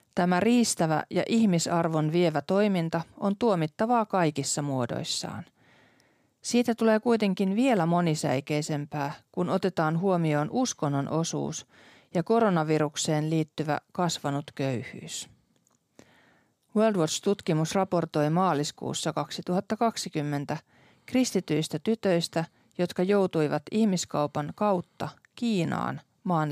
Tämä riistävä ja ihmisarvon vievä toiminta on tuomittavaa kaikissa muodoissaan. Siitä tulee kuitenkin vielä monisäikeisempää, kun otetaan huomioon uskonnon osuus ja koronavirukseen liittyvä kasvanut köyhyys. Worldwatch-tutkimus raportoi maaliskuussa 2020 kristityistä tytöistä, jotka joutuivat ihmiskaupan kautta Kiinaan maan